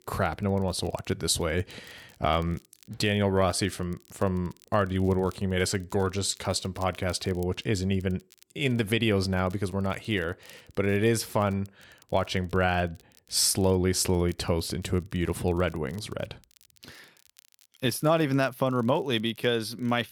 crap. No one wants to watch it this way. Um, Daniel Rossi from from RD Woodworking made us a gorgeous custom podcast table, which isn't even in the videos now because we're not here. But it is fun watching Brad slowly, slowly toast into a beautiful Red Wings red it's not even that fun remotely because my